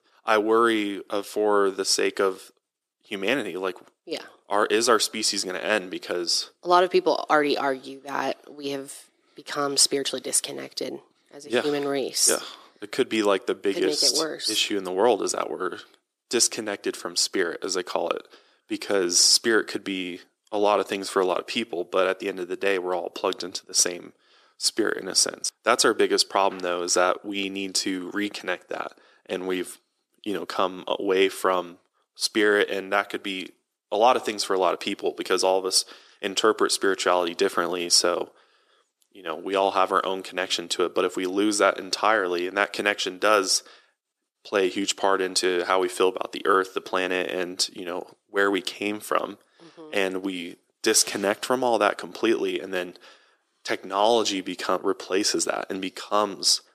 I worry of for the sake of humanity. Like, yeah, our, is our species going to end? Because a lot of people already argue that we have become spiritually disconnected as a yeah, human race. Yeah. It could be like the biggest issue in the world is that we're disconnected from spirit as they call it because spirit could be, A lot of things for a lot of people, but at the end of the day, we're all plugged into the same spirit in a sense. That's our biggest problem, though, is that we need to reconnect that. And we've, you know, come away from spirit, and that could be a lot of things for a lot of people because all of us interpret spirituality differently. So, you know, we all have our own connection to it. But if we lose that entirely, and that connection does play a huge part into how we feel about the earth, the planet, and, you know, where we came from. And we disconnect from all that completely. And then technology become replaces that and becomes